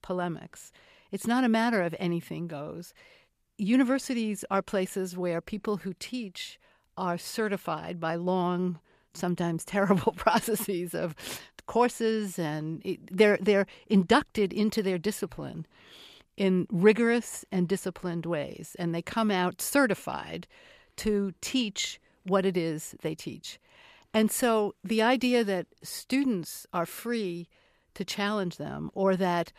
polemics. It's not a matter of anything goes. Universities are places where people who teach are certified by long, sometimes terrible processes of Courses and they're, they're inducted into their discipline in rigorous and disciplined ways, and they come out certified to teach what it is they teach. And so the idea that students are free to challenge them, or that